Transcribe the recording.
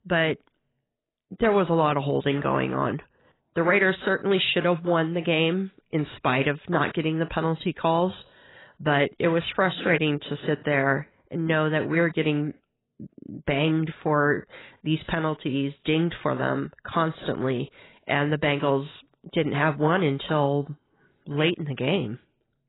but there was a lot of holding going on. The Raiders certainly should have won the game in spite of not getting the penalty calls, but it was frustrating to sit there and know that we we're getting. Banged for these penalties, dinged for them constantly, and the Bengals didn't have one until late in the game.